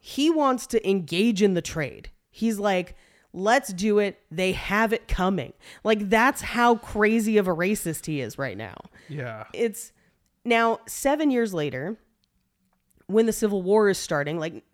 he wants to engage in the trade. He's like, Let's do it. They have it coming. Like, that's how crazy of a racist he is right now. Yeah. It's now seven years later, when the Civil War is starting, like